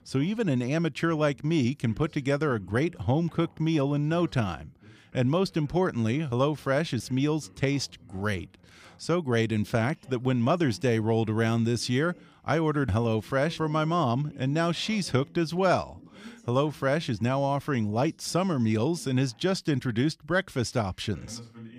so even an amateur like me can put together a great home cooked meal in no time. And most importantly, HelloFresh's meals taste great. So great, in fact, that when Mother's Day rolled around this year, I ordered HelloFresh for my mom, and now she's hooked as well. HelloFresh is now offering light summer meals and has just introduced breakfast options.